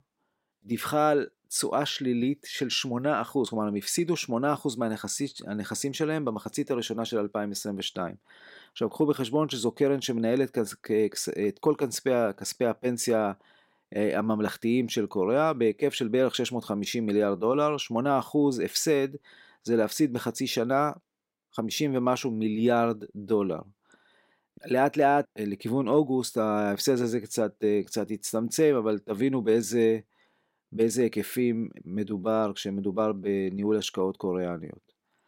דיווחה על תשואה שלילית של 8% כלומר הם הפסידו 8% מהנכסים שלהם במחצית הראשונה של 2022. עכשיו קחו בחשבון שזו קרן שמנהלת את כל כספי הפנסיה הממלכתיים של קוריאה בהיקף של בערך 650 מיליארד דולר 8% הפסד זה להפסיד בחצי שנה 50 ומשהו מיליארד דולר לאט לאט לכיוון אוגוסט ההפסד הזה קצת קצת הצטמצם אבל תבינו באיזה באיזה היקפים מדובר כשמדובר בניהול השקעות קוריאניות.